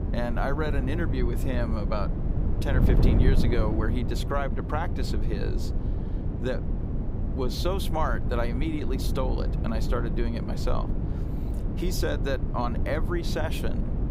And I read an interview with him about 10 or 15 years ago where he described a practice of his that was so smart that I immediately stole it and I started doing it myself he said that on every session